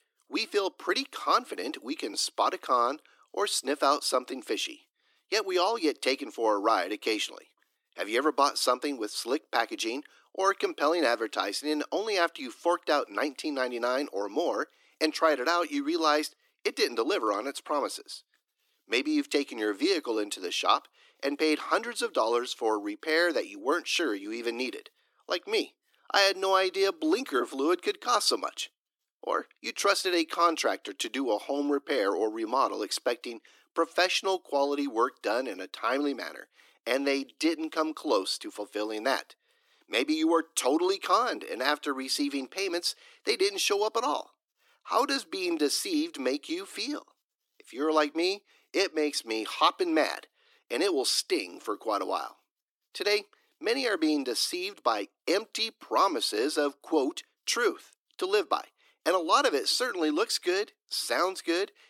we feel pretty confident we can spot a con or sniff out something fishy. Yet we all get taken for a ride occasionally. Have you ever bought something with slick packaging or compelling advertising and only after you forked out 1999 or more and tried it out, you realized it didn't deliver on its promises? Maybe you've taken your vehicle into the shop and paid hundreds of dollars for a repair that you weren't sure you even needed like me i had no idea blinker fluid could cost so much or you trusted a contractor to do a home repair or remodel expecting professional quality work done in a timely manner and they didn't come close to fulfilling that maybe you were totally conned and after receiving payments they didn't show up at all. how does being deceived make you feel if you're like me it makes me hoppin mad and it will sting for quite a while today. Many are being deceived by empty promises of, quote, truth to live by. And a lot of it certainly looks good, sounds good,